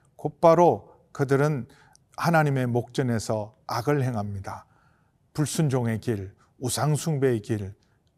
곧바로 그들은 하나님의 목전에서 악을 행합니다. 불순종의 길, 우상 숭배의 길